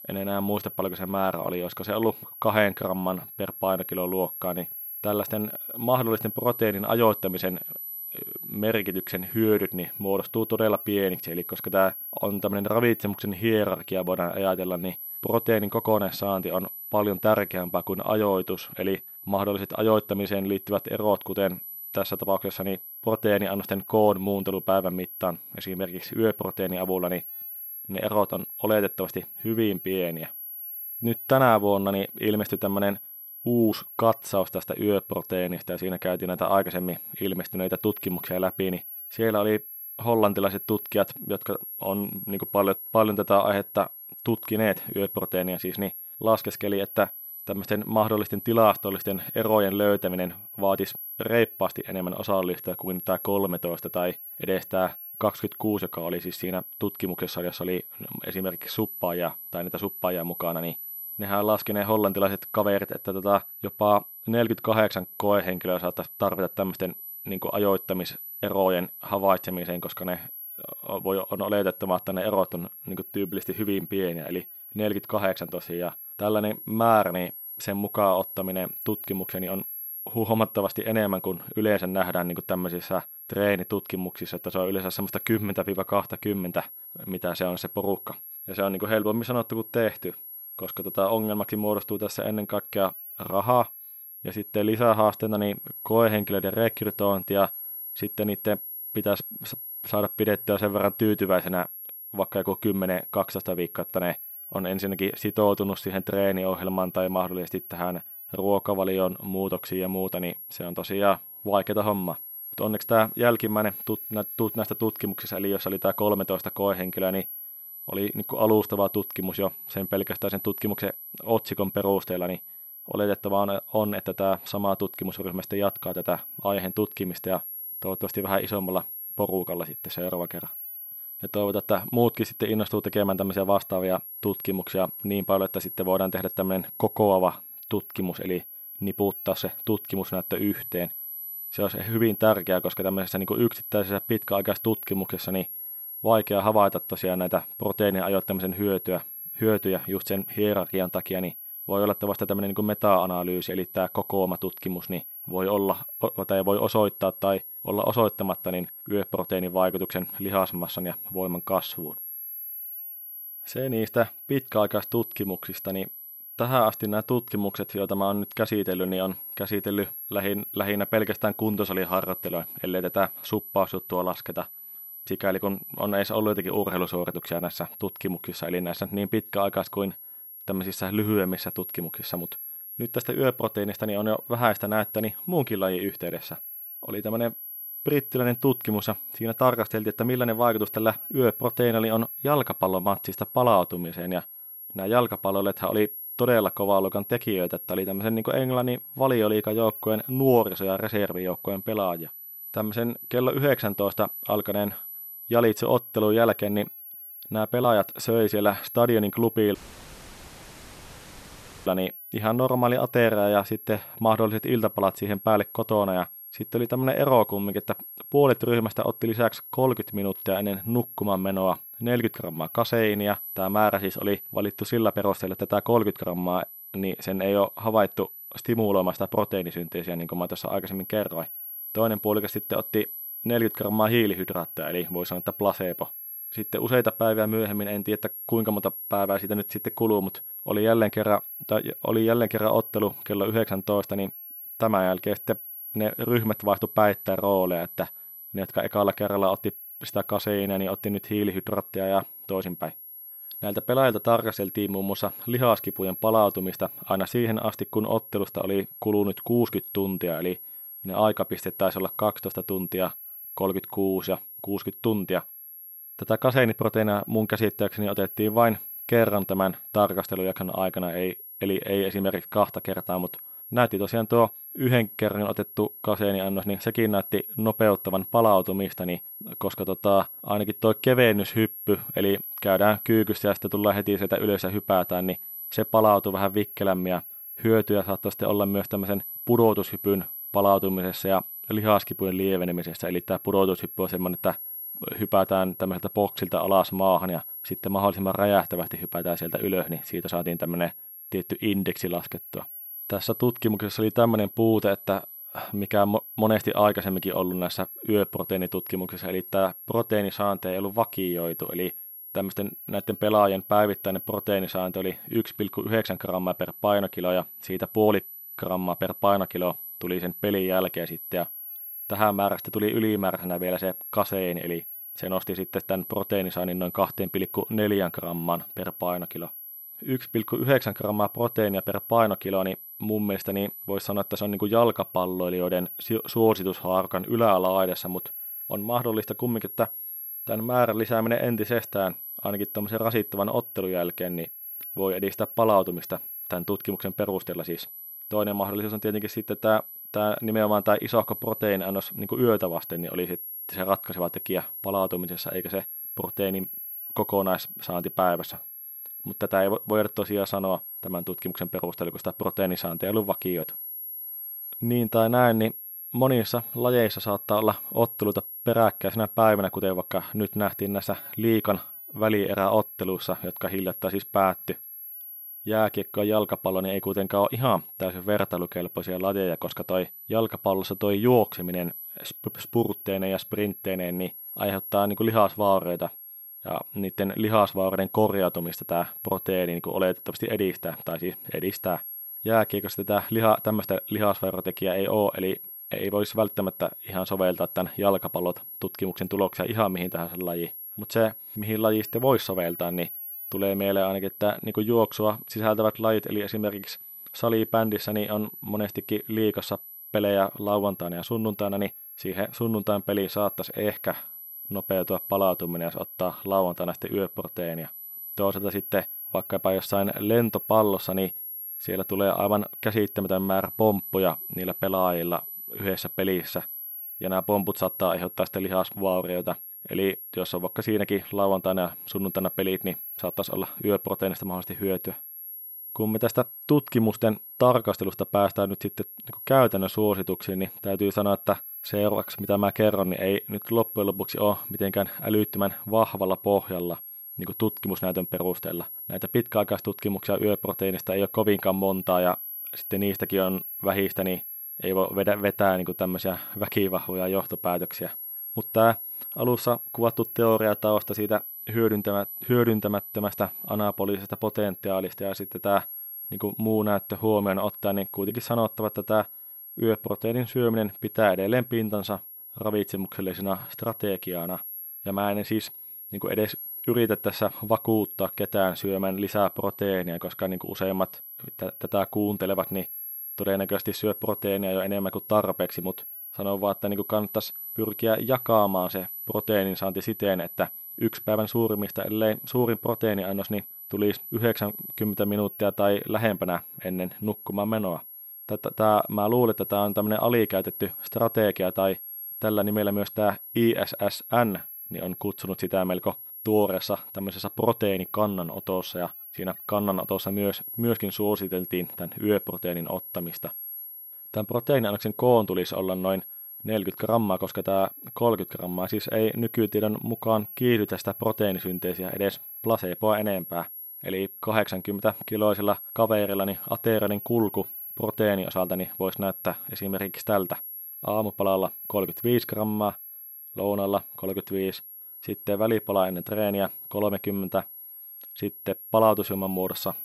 en enää muista paljonko se määrä oli, olisiko se ollut kahden gramman per painokilo luokkaa, niin tällaisten mahdollisten proteiinin ajoittamisen merkityksen hyödyt niin muodostuu todella pieniksi. Eli koska tämä on tämmöinen ravitsemuksen hierarkia, voidaan ajatella, niin proteiinin kokonaissaanti on paljon tärkeämpää kuin ajoitus. Eli mahdolliset ajoittamiseen liittyvät erot, kuten tässä tapauksessa niin proteiiniannosten koon muuntelu päivän mittaan, esimerkiksi yöproteiinin avulla, niin ne erot on oletettavasti hyvin pieniä. Nyt tänä vuonna niin ilmestyi tämmöinen uusi katsaus tästä yöproteiinista ja siinä käytiin näitä aikaisemmin ilmestyneitä tutkimuksia läpi, niin siellä oli hollantilaiset tutkijat, jotka on niin paljon, paljon tätä aihetta tutkineet yöproteiinia, siis niin laskeskeli, että Tämmöisten mahdollisten tilastollisten erojen löytäminen vaatisi reippaasti enemmän osallistua kuin tämä 13 tai edestää 26, joka oli siis siinä tutkimuksessa, jossa oli esimerkiksi suppaaja tai niitä suppaajia mukana, niin nehän laskenee hollantilaiset kaverit, että tuota, jopa 48 koehenkilöä saattaisi tarvita tämmöisten niin ajoittamiserojen havaitsemiseen, koska ne on oletettava, että ne erot on niin tyypillisesti hyvin pieniä, eli 48 tosiaan. Tällainen määrä, niin sen mukaan ottaminen tutkimukseni on huomattavasti enemmän kuin yleensä nähdään niin kuin tämmöisissä treenitutkimuksissa, että se on yleensä semmoista 10-20, mitä se on se porukka. Ja se on niin kuin helpommin sanottu kuin tehty, koska tota ongelmaksi muodostuu tässä ennen kaikkea rahaa, ja sitten lisää niin koehenkilöiden rekrytointi, ja sitten niiden pitäisi saada pidettyä sen verran tyytyväisenä vaikka joku 10-12 viikkoa, että ne on ensinnäkin sitoutunut siihen treeniohjelmaan tai mahdollisesti tähän ruokavalion muutoksiin ja muuta, niin se on tosiaan vaikeaa homma. Mutta onneksi tämä jälkimmäinen tut- nä- tut- näistä tutkimuksista, eli jossa oli tämä 13 koehenkilöä, niin oli niinku alustava tutkimus jo sen pelkästään sen tutkimuksen otsikon perusteella, niin oletettava on, että tämä sama tutkimusryhmä jatkaa tätä aiheen tutkimista ja toivottavasti vähän isommalla porukalla sitten seuraava kera. Ja toivottavasti, että muutkin sitten innostuu tekemään tämmöisiä vastaavia tutkimuksia niin paljon, että sitten voidaan tehdä tämmöinen kokoava tutkimus, eli niputtaa se tutkimusnäyttö yhteen. Se olisi hyvin tärkeää, koska tämmöisessä niin kuin yksittäisessä pitkäaikaisessa tutkimuksessa niin vaikea havaita tosiaan näitä proteiinin ajoittamisen hyötyä, hyötyjä just sen hierarkian takia, niin voi olla, että vasta tämmöinen niin kuin meta-analyysi, eli tämä kokooma tutkimus, niin voi olla, tai voi osoittaa tai olla osoittamatta niin yöproteiinin vaikutuksen lihasmassan ja voiman kasvuun. Se niistä pitkäaikaistutkimuksista, tutkimuksista, niin tähän asti nämä tutkimukset, joita mä oon nyt käsitellyt, niin on käsitellyt lähin, lähinnä pelkästään kuntosaliharjoittelua, ellei tätä suppausjuttua lasketa. Sikäli kun on edes ollut jotenkin urheilusuorituksia näissä tutkimuksissa, eli näissä niin pitkäaikais kuin tämmöisissä lyhyemmissä tutkimuksissa, mutta nyt tästä yöproteiinista niin on jo vähäistä näyttänyt. muunkin laji yhteydessä oli tämmöinen brittiläinen tutkimus, ja siinä tarkasteltiin, että millainen vaikutus tällä yöproteiinilla on jalkapallomatsista palautumiseen, ja nämä jalkapallolet oli todella kovaa luokan tekijöitä, että oli tämmöisen niin kuin englannin valioliikajoukkojen nuoriso- ja reservijoukkojen pelaaja. Tämmöisen kello 19 alkaneen jalitseottelun jälkeen, niin nämä pelaajat söi siellä stadionin klubilla, niin ihan normaali ateria ja sitten mahdolliset iltapalat siihen päälle kotona. Ja sitten oli tämmöinen ero kumminkin, että puolet ryhmästä otti lisäksi 30 minuuttia ennen nukkumaan menoa 40 grammaa kaseinia. Tämä määrä siis oli valittu sillä perusteella, että tämä 30 grammaa, niin sen ei ole havaittu stimuloimaan sitä proteiinisynteisiä, niin kuin mä tuossa aikaisemmin kerroin. Toinen puolikas sitten otti 40 grammaa hiilihydraattia, eli voi sanoa, että placebo. Sitten useita päiviä myöhemmin, en tiedä että kuinka monta päivää siitä nyt sitten kuluu, mutta oli jälleen, kerran, tai oli jälleen kerran ottelu kello 19, niin tämän jälkeen sitten ne ryhmät vaihtui päättää rooleja, että ne jotka ekalla kerralla otti sitä kaseinia, niin otti nyt hiilihydraattia ja toisinpäin. Näiltä pelaajilta tarkasteltiin muun muassa lihaskipujen palautumista aina siihen asti, kun ottelusta oli kulunut 60 tuntia, eli ne aikapisteet taisi olla 12 tuntia, 36 ja 60 tuntia tätä kaseiniproteiinia mun käsittääkseni otettiin vain kerran tämän tarkastelujakson aikana, ei, eli ei esimerkiksi kahta kertaa, mutta näytti tosiaan tuo yhden kerran otettu kaseiniannos, niin sekin näytti nopeuttavan palautumista, niin, koska tota, ainakin tuo kevennyshyppy, eli käydään kyykystä ja sitten tullaan heti sieltä ylös ja hypätään, niin se palautuu vähän vikkelämmin ja hyötyä saattaa sitten olla myös tämmöisen pudotushypyn palautumisessa ja lihaskipujen lievenemisessä, eli tämä pudotushyppy on semmoinen, että hypätään tämmöiseltä boksilta alas maahan ja sitten mahdollisimman räjähtävästi hypätään sieltä ylöhön, niin siitä saatiin tämmöinen tietty indeksi laskettua. Tässä tutkimuksessa oli tämmöinen puute, että mikä on monesti aikaisemminkin ollut näissä yöproteiinitutkimuksissa, eli tämä proteiinisaante ei ollut vakioitu, eli tämmöisten näiden pelaajien päivittäinen proteiinisaante oli 1,9 grammaa per painokilo, ja siitä puoli grammaa per painokilo tuli sen pelin jälkeen sitten, ja Tähän määrästä tuli ylimääräisenä vielä se kasein, eli se nosti sitten tämän proteiinisaannin noin 2,4 gramman per painokilo. 1,9 grammaa proteiinia per painokilo, niin mun mielestäni niin voisi sanoa, että se on niinku jalkapalloilijoiden suositushaarukan yläala mutta on mahdollista kumminkin, että tämän määrän lisääminen entisestään, ainakin tämmöisen rasittavan ottelun jälkeen, niin voi edistää palautumista tämän tutkimuksen perusteella siis. Toinen mahdollisuus on tietenkin sitten tämä tämä nimenomaan tämä isohko proteiin annos niin yötä vasten niin oli se ratkaiseva tekijä palautumisessa, eikä se proteiinin kokonaissaanti päivässä. Mutta tätä ei voi tosiaan sanoa tämän tutkimuksen perusteella, kun sitä proteiinisaanti ei ollut vakioitu. Niin tai näin, niin monissa lajeissa saattaa olla otteluita peräkkäisenä päivänä, kuten vaikka nyt nähtiin näissä liikan välieräotteluissa, jotka hiljattain siis päättyi jääkiekko ja jalkapallo, niin ei kuitenkaan ole ihan täysin vertailukelpoisia lajeja, koska toi jalkapallossa toi juokseminen sp- spurtteineen ja sprintteineen niin aiheuttaa niinku Ja niiden lihasvaureiden korjautumista tämä proteiini oletettavasti edistää, tai siis edistää jääkiekossa liha, tämmöistä lihasvairotekijää ei ole, eli ei voisi välttämättä ihan soveltaa tämän jalkapallot tutkimuksen tuloksia ihan mihin tahansa lajiin. Mutta se, mihin lajiin sitten voisi soveltaa, niin tulee mieleen ainakin, että niinku juoksua sisältävät lajit, eli esimerkiksi salibändissä niin on monestikin liikassa pelejä lauantaina ja sunnuntaina, niin siihen sunnuntain peliin saattaisi ehkä nopeutua palautuminen ja ottaa lauantaina sitten yöporteen. Ja toisaalta sitten vaikkapa jossain lentopallossa, niin siellä tulee aivan käsittämätön määrä pomppuja niillä pelaajilla yhdessä pelissä, ja nämä pomput saattaa aiheuttaa sitten lihasvaurioita, Eli jos on vaikka siinäkin lauantaina ja sunnuntaina pelit, niin saattaisi olla yöproteiinista mahdollisesti hyötyä. Kun me tästä tutkimusten tarkastelusta päästään nyt sitten niin käytännön suosituksiin, niin täytyy sanoa, että seuraavaksi mitä mä kerron, niin ei nyt loppujen lopuksi ole mitenkään älyttömän vahvalla pohjalla niin tutkimusnäytön perusteella. Näitä pitkäaikaistutkimuksia yöproteiinista ei ole kovinkaan montaa, ja sitten niistäkin on vähistä, niin ei voi vedä, vetää niin tämmöisiä väkivahvoja johtopäätöksiä. Mutta... Alussa kuvattu teoria tausta siitä hyödyntämättömästä, hyödyntämättömästä anapoliisesta potentiaalista ja sitten tämä niin kuin muu näyttö huomioon ottaa, niin kuitenkin sanottava, että tämä yöproteiinin syöminen pitää edelleen pintansa ravitsemuksellisena strategiana. Ja mä en siis niin kuin edes yritä tässä vakuuttaa ketään syömään lisää proteiinia, koska niin kuin useimmat tätä kuuntelevat, niin todennäköisesti syö proteiinia jo enemmän kuin tarpeeksi. Sanoin vaan, että niin kuin kannattaisi pyrkiä jakaamaan se proteiinin saanti siten, että yksi päivän suurimmista, ellei suurin proteiini niin tulisi 90 minuuttia tai lähempänä ennen nukkumaan menoa. mä luulen, että tämä on tämmöinen alikäytetty strategia, tai tällä nimellä myös tämä ISSN niin on kutsunut sitä melko tuoreessa tämmöisessä proteiinikannanotossa, ja siinä kannanotossa myös, myöskin suositeltiin tämän yöproteiinin ottamista. Tämän proteiinianneksen koon tulisi olla noin 40 grammaa, koska tämä 30 grammaa siis ei nykytiedon mukaan kiihdytä tästä proteiinisynteesiä edes placeboa enempää. Eli 80-kiloisilla kaverillani ateroiden kulku proteiiniosaltani niin voisi näyttää esimerkiksi tältä. Aamupalalla 35 grammaa, lounalla 35, sitten välipala ennen treeniä 30, sitten palautusilman muodossa